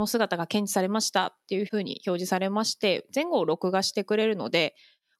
姿が検知されましたっていうふうに表示されまして、前後を録画してくれるので